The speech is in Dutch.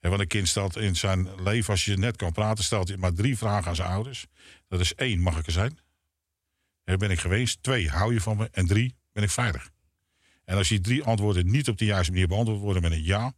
Want een kind stelt in zijn leven, als je net kan praten, stelt hij maar drie vragen aan zijn ouders. Dat is één, mag ik er zijn? En ben ik geweest? Twee, hou je van me? En drie, ben ik veilig? En als die drie antwoorden niet op de juiste manier beantwoord worden met een ja,